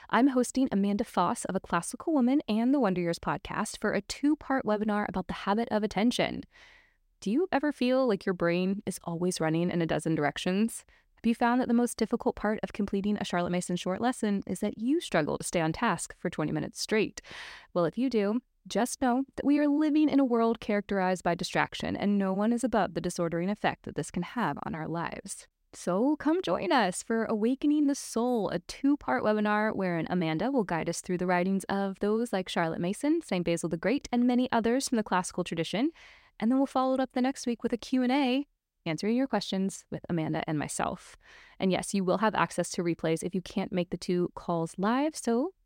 I'm hosting Amanda Foss of A Classical Woman and the Wonder Years podcast for a two-part webinar about the habit of attention. Do you ever feel like your brain is always running in a dozen directions? Have you found that the most difficult part of completing a Charlotte Mason short lesson is that you struggle to stay on task for 20 minutes straight? Well, if you do just know that we are living in a world characterized by distraction and no one is above the disordering effect that this can have on our lives so come join us for awakening the soul a two-part webinar wherein amanda will guide us through the writings of those like charlotte mason saint basil the great and many others from the classical tradition and then we'll follow it up the next week with a and a answering your questions with amanda and myself and yes you will have access to replays if you can't make the two calls live so